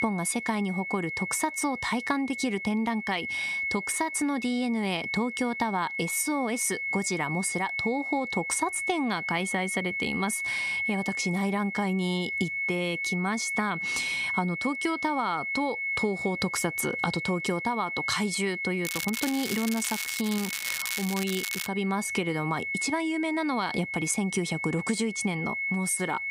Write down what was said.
が世界に誇る特撮を体感できる展覧会特撮の DNA 東京タワー SOS ゴジラモスラ東方特撮展が開催されています。え、私内覧会に行ってきました。あの、東京タワーと。東方特撮、あと東京タワーと怪獣というと本当にいろんな作品思い浮かびますけれども、まあ、一番有名なのはやっぱり1961年のモスラ